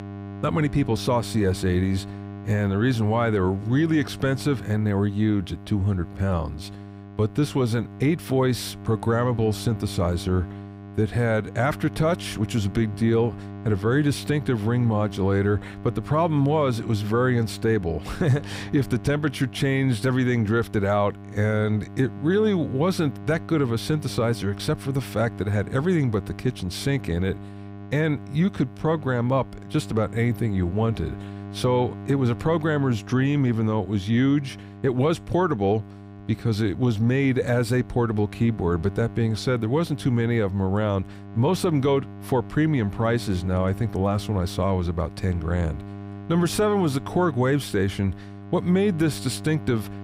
not many people saw cs80s and the reason why they were really expensive and they were huge at 200 pounds but this was an eight voice programmable synthesizer That had aftertouch, which was a big deal, had a very distinctive ring modulator, but the problem was it was very unstable. If the temperature changed, everything drifted out, and it really wasn't that good of a synthesizer, except for the fact that it had everything but the kitchen sink in it, and you could program up just about anything you wanted. So it was a programmer's dream, even though it was huge. It was portable because it was made as a portable keyboard. But that being said, there wasn't too many of them around. Most of them go for premium prices now. I think the last one I saw was about ten grand. Number seven was the Korg Wave Station. What made this distinctive